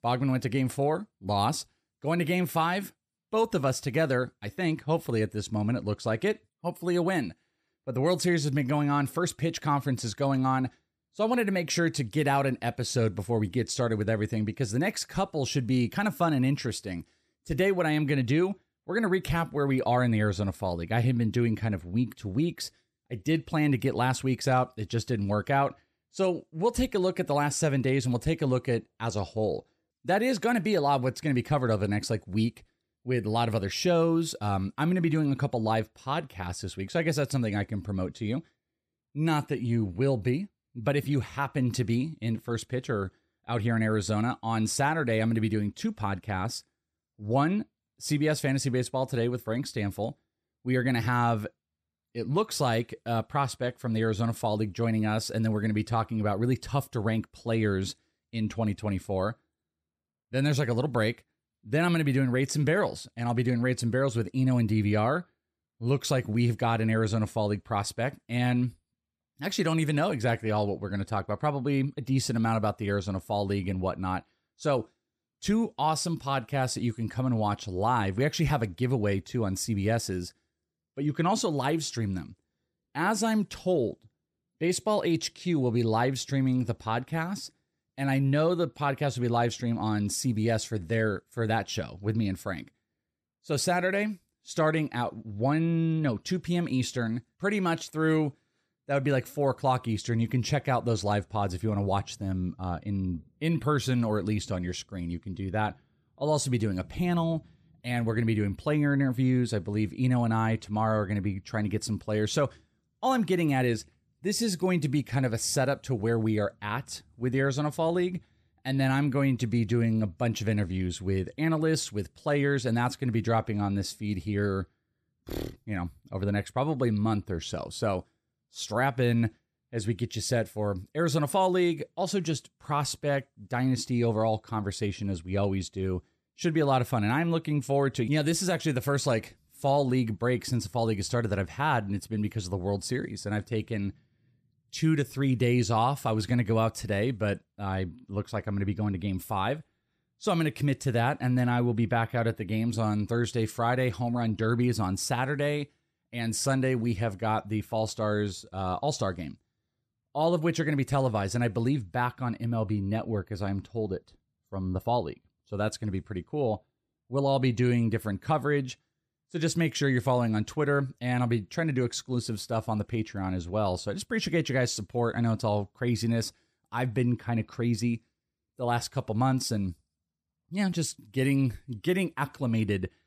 bogman went to game four loss going to game five both of us together i think hopefully at this moment it looks like it hopefully a win but the world series has been going on first pitch conference is going on so i wanted to make sure to get out an episode before we get started with everything because the next couple should be kind of fun and interesting today what i am going to do we're going to recap where we are in the arizona fall league i had been doing kind of week to weeks i did plan to get last week's out it just didn't work out so we'll take a look at the last seven days and we'll take a look at it as a whole that is going to be a lot of what's going to be covered over the next like week with a lot of other shows um, i'm going to be doing a couple live podcasts this week so i guess that's something i can promote to you not that you will be but if you happen to be in first pitch or out here in arizona on saturday i'm going to be doing two podcasts one cbs fantasy baseball today with frank stanful we are going to have it looks like a prospect from the Arizona Fall League joining us. And then we're going to be talking about really tough to rank players in 2024. Then there's like a little break. Then I'm going to be doing rates and barrels, and I'll be doing rates and barrels with Eno and DVR. Looks like we've got an Arizona Fall League prospect. And I actually don't even know exactly all what we're going to talk about, probably a decent amount about the Arizona Fall League and whatnot. So, two awesome podcasts that you can come and watch live. We actually have a giveaway too on CBS's but you can also live stream them as i'm told baseball hq will be live streaming the podcast and i know the podcast will be live streamed on cbs for their for that show with me and frank so saturday starting at 1 no 2 p.m eastern pretty much through that would be like 4 o'clock eastern you can check out those live pods if you want to watch them uh, in in person or at least on your screen you can do that i'll also be doing a panel and we're going to be doing player interviews. I believe Eno and I tomorrow are going to be trying to get some players. So, all I'm getting at is this is going to be kind of a setup to where we are at with the Arizona Fall League. And then I'm going to be doing a bunch of interviews with analysts, with players. And that's going to be dropping on this feed here, you know, over the next probably month or so. So, strap in as we get you set for Arizona Fall League, also just prospect, dynasty overall conversation as we always do. Should be a lot of fun. And I'm looking forward to, you know, this is actually the first like Fall League break since the Fall League has started that I've had. And it's been because of the World Series. And I've taken two to three days off. I was going to go out today, but I looks like I'm going to be going to game five. So I'm going to commit to that. And then I will be back out at the games on Thursday, Friday. Home run derby is on Saturday. And Sunday, we have got the Fall Stars uh, All-Star game. All of which are going to be televised. And I believe back on MLB Network, as I'm told it from the Fall League so that's going to be pretty cool we'll all be doing different coverage so just make sure you're following on twitter and i'll be trying to do exclusive stuff on the patreon as well so i just appreciate you guys support i know it's all craziness i've been kind of crazy the last couple months and you know just getting getting acclimated